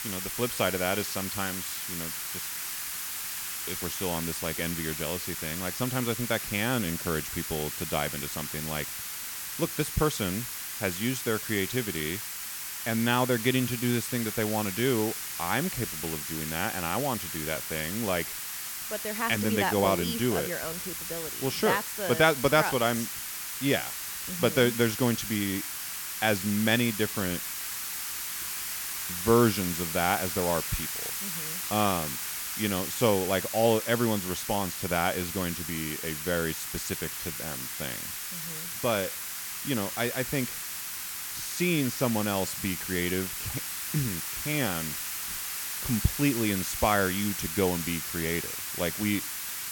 you know the flip side of that is sometimes you know just if we're still on this like envy or jealousy thing like sometimes I think that can encourage people to dive into something like look this person has used their creativity and now they're getting to do this thing that they want to do I'm capable of doing that and I want to do that thing like but there has and to then be that belief of it. your own capability well sure that's the but that but crux. that's what I'm yeah mm-hmm. but there, there's going to be as many different versions of that as there are people, mm-hmm. um, you know. So, like all everyone's response to that is going to be a very specific to them thing. Mm-hmm. But you know, I, I think seeing someone else be creative can, can completely inspire you to go and be creative. Like we